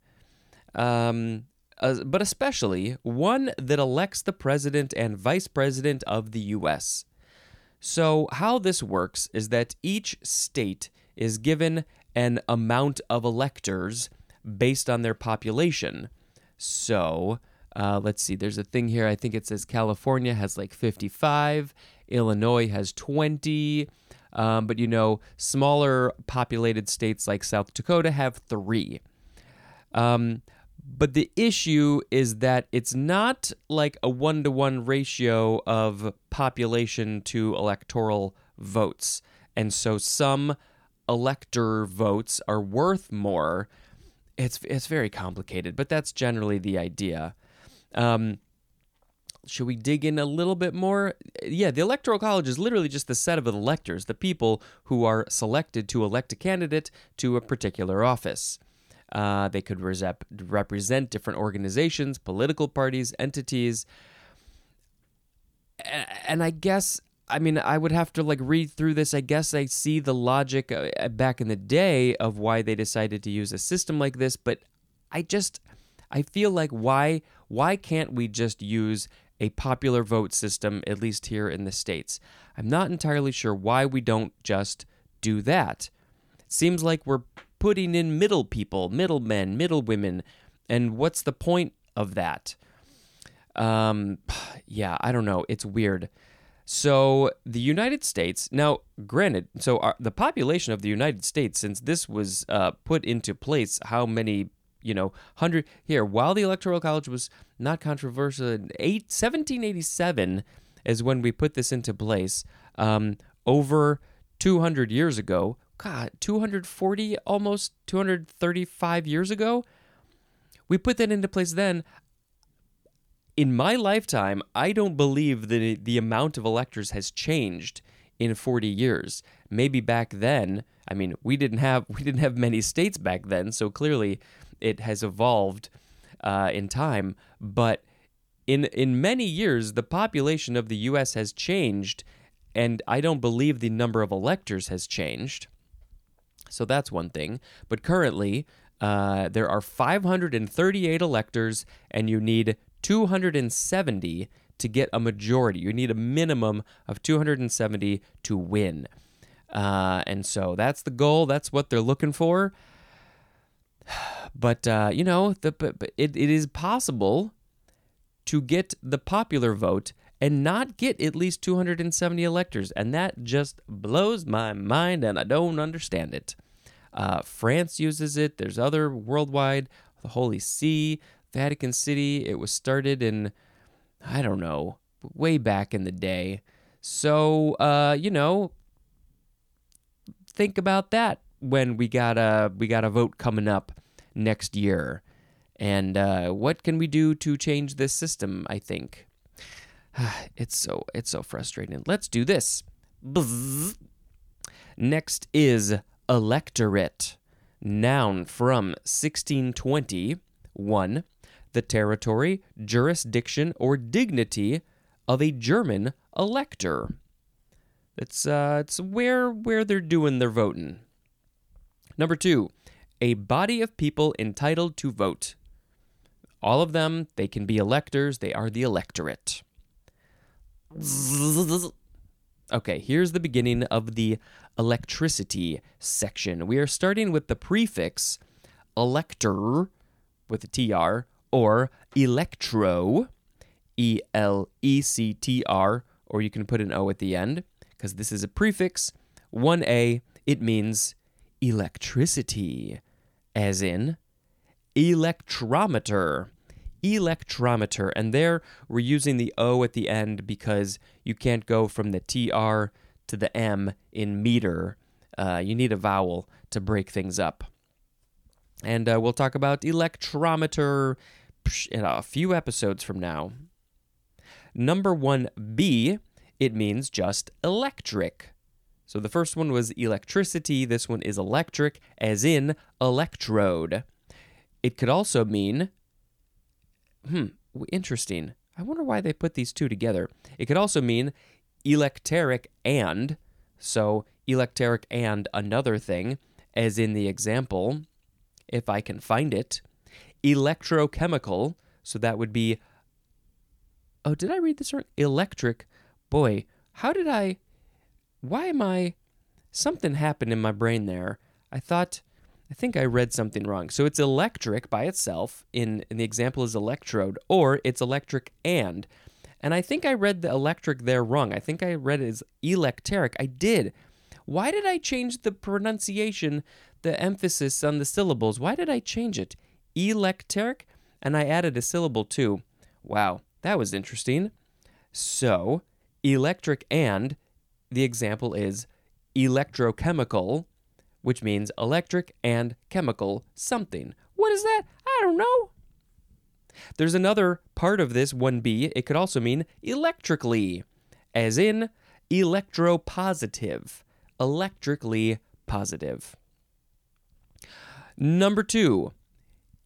um, but especially one that elects the president and vice president of the US. So, how this works is that each state is given an amount of electors based on their population. So, uh, let's see, there's a thing here. I think it says California has like 55, Illinois has 20. Um, but you know, smaller populated states like South Dakota have three. Um, but the issue is that it's not like a one to one ratio of population to electoral votes. And so some elector votes are worth more. It's, it's very complicated, but that's generally the idea. Um, should we dig in a little bit more? yeah, the electoral college is literally just the set of electors, the people who are selected to elect a candidate to a particular office. Uh, they could re- represent different organizations, political parties, entities. and i guess, i mean, i would have to like read through this. i guess i see the logic back in the day of why they decided to use a system like this, but i just, i feel like why, why can't we just use, a popular vote system, at least here in the States. I'm not entirely sure why we don't just do that. It seems like we're putting in middle people, middle men, middle women, and what's the point of that? Um, yeah, I don't know. It's weird. So, the United States, now granted, so our, the population of the United States, since this was uh, put into place, how many? You know, hundred here while the electoral college was not controversial. in 1787 is when we put this into place. Um, over 200 years ago, God, 240, almost 235 years ago, we put that into place. Then, in my lifetime, I don't believe the the amount of electors has changed in 40 years. Maybe back then, I mean, we didn't have we didn't have many states back then, so clearly. It has evolved uh, in time. but in in many years, the population of the US has changed, and I don't believe the number of electors has changed. So that's one thing. But currently uh, there are 538 electors and you need 270 to get a majority. You need a minimum of 270 to win. Uh, and so that's the goal. That's what they're looking for. But uh, you know the, but it, it is possible to get the popular vote and not get at least 270 electors and that just blows my mind and I don't understand it. Uh, France uses it. there's other worldwide, the Holy See, Vatican City, it was started in I don't know way back in the day. So uh, you know think about that when we got a we got a vote coming up next year and uh, what can we do to change this system i think it's so it's so frustrating let's do this Bzzz. next is electorate noun from 1620 one the territory jurisdiction or dignity of a german elector it's uh it's where where they're doing their voting Number 2, a body of people entitled to vote. All of them, they can be electors, they are the electorate. Okay, here's the beginning of the electricity section. We are starting with the prefix elector with a t r or electro e l e c t r or you can put an o at the end because this is a prefix. 1a, it means Electricity, as in electrometer. Electrometer. And there we're using the O at the end because you can't go from the TR to the M in meter. Uh, you need a vowel to break things up. And uh, we'll talk about electrometer in a few episodes from now. Number 1B, it means just electric. So the first one was electricity, this one is electric as in electrode. It could also mean hmm interesting. I wonder why they put these two together. It could also mean electeric and so electeric and another thing as in the example if I can find it, electrochemical. So that would be Oh, did I read this right? Electric boy. How did I why am I something happened in my brain there? I thought I think I read something wrong. So it's electric by itself in, in the example is electrode, or it's electric and. And I think I read the electric there wrong. I think I read it as electric. I did. Why did I change the pronunciation, the emphasis on the syllables? Why did I change it? Electric? And I added a syllable too. Wow, that was interesting. So, electric and The example is electrochemical, which means electric and chemical something. What is that? I don't know. There's another part of this 1B. It could also mean electrically, as in electropositive. Electrically positive. Number two,